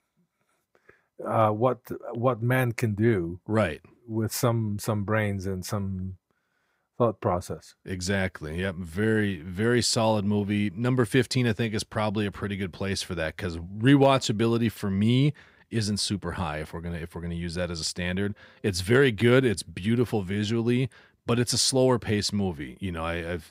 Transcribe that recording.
uh what what man can do right with some some brains and some Thought process exactly. Yep, very very solid movie. Number fifteen, I think, is probably a pretty good place for that because rewatchability for me isn't super high. If we're gonna if we're gonna use that as a standard, it's very good. It's beautiful visually, but it's a slower pace movie. You know, I, I've